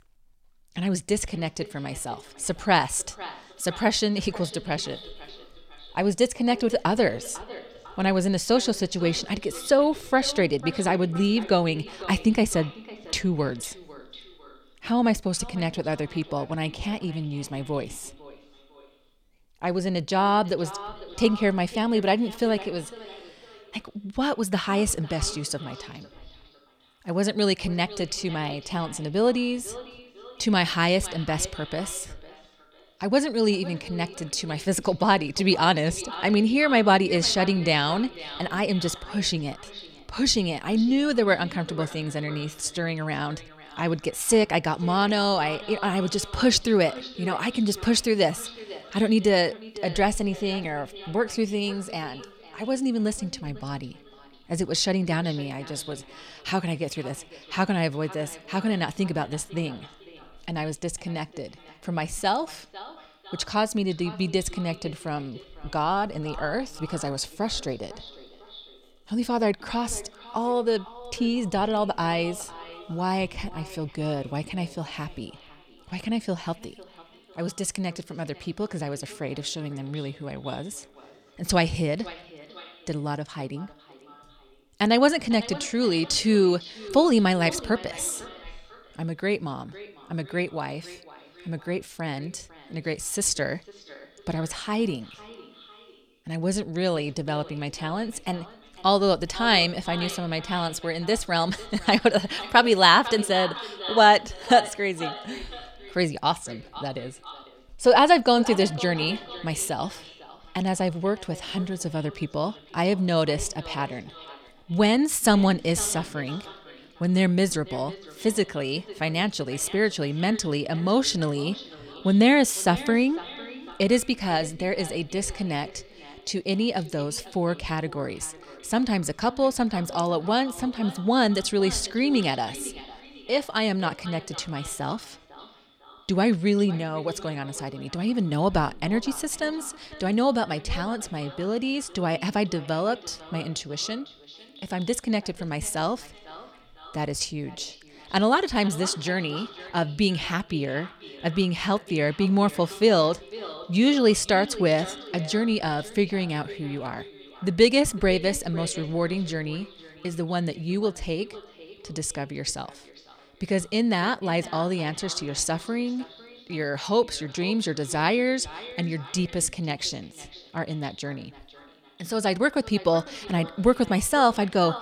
And I was disconnected from myself, suppressed. Suppression equals depression. I was disconnected with others. When I was in a social situation, I'd get so frustrated because I would leave going, I think I said two words. How am I supposed to connect with other people when I can't even use my voice? i was in a job that was taking care of my family but i didn't feel like it was like what was the highest and best use of my time i wasn't really connected to my talents and abilities to my highest and best purpose i wasn't really even connected to my physical body to be honest i mean here my body is shutting down and i am just pushing it pushing it i knew there were uncomfortable things underneath stirring around i would get sick i got mono i i would just push through it you know i can just push through this I don't need to address anything or work through things. And I wasn't even listening to my body. As it was shutting down in me, I just was, how can I get through this? How can I avoid this? How can I not think about this thing? And I was disconnected from myself, which caused me to d- be disconnected from God and the earth because I was frustrated. Holy Father, I'd crossed all the T's, dotted all the I's. Why can't I feel good? Why can't I feel happy? Why can't I feel healthy? i was disconnected from other people because i was afraid of showing them really who i was and so i hid did a lot of hiding and i wasn't connected truly to fully my life's purpose i'm a great mom i'm a great wife i'm a great friend and a great sister but i was hiding and i wasn't really developing my talents and although at the time if i knew some of my talents were in this realm i would have probably laughed and said what that's crazy Crazy awesome, that is. So, as I've gone through this journey myself, and as I've worked with hundreds of other people, I have noticed a pattern. When someone is suffering, when they're miserable physically, financially, spiritually, mentally, emotionally, when there is suffering, it is because there is a disconnect to any of those four categories. Sometimes a couple, sometimes all at once, sometimes one that's really screaming at us. If I am not connected to myself, do I really know what's going on inside of me? Do I even know about energy systems? Do I know about my talents, my abilities? Do I, have I developed my intuition? If I'm disconnected from myself, that is huge. And a lot of times, this journey of being happier, of being healthier, being more fulfilled, usually starts with a journey of figuring out who you are. The biggest, bravest, and most rewarding journey is the one that you will take to discover yourself. Because in that lies all the answers to your suffering, your hopes, your dreams, your desires, and your deepest connections are in that journey. And so, as I'd work with people and I'd work with myself, I'd go,